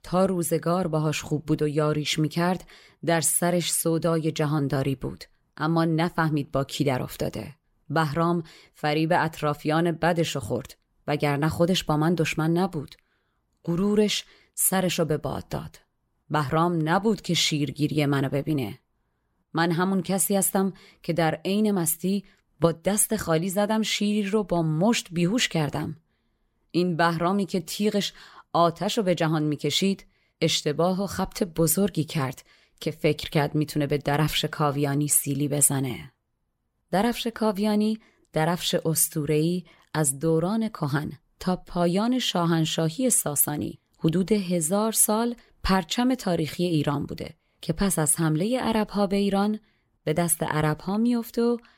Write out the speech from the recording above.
تا روزگار باهاش خوب بود و یاریش میکرد در سرش سودای جهانداری بود اما نفهمید با کی در افتاده بهرام فریب اطرافیان بدش خورد وگرنه خودش با من دشمن نبود غرورش سرش رو به باد داد بهرام نبود که شیرگیری منو ببینه من همون کسی هستم که در عین مستی با دست خالی زدم شیر رو با مشت بیهوش کردم این بهرامی که تیغش آتش رو به جهان میکشید اشتباه و خبت بزرگی کرد که فکر کرد میتونه به درفش کاویانی سیلی بزنه درفش کاویانی درفش استورهی از دوران کهن تا پایان شاهنشاهی ساسانی حدود هزار سال پرچم تاریخی ایران بوده که پس از حمله عربها به ایران به دست عربها میفته و